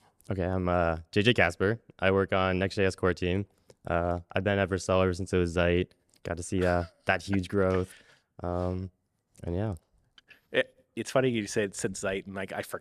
Okay, I'm uh JJ Casper. I work on Next.js core team. Uh I've been at Vercel ever since it was Zite. Got to see uh, that huge growth. Um, and yeah. It, it's funny you say it since Zite, and like I